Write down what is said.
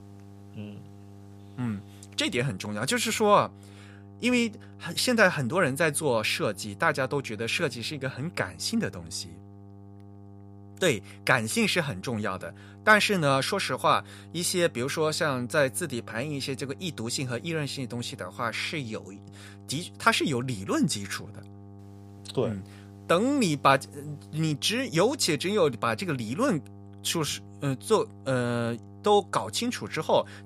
。嗯嗯，这点很重要，就是说，因为很现在很多人在做设计，大家都觉得设计是一个很感性的东西。对，感性是很重要的，但是呢，说实话，一些比如说像在字体盘一些这个易读性和易论性的东西的话，是有的，它是有理论基础的。对，嗯、等你把，你只有且只有把这个理论就是呃做呃都搞清楚之后